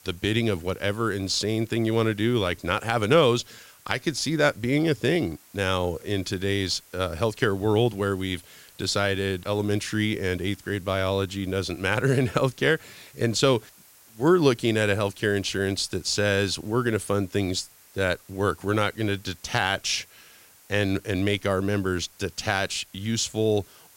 the bidding of whatever insane thing you want to do like not have a nose i could see that being a thing now in today's uh, healthcare world where we've decided elementary and 8th grade biology doesn't matter in healthcare and so we're looking at a healthcare insurance that says we're going to fund things that work we're not going to detach and and make our members detach useful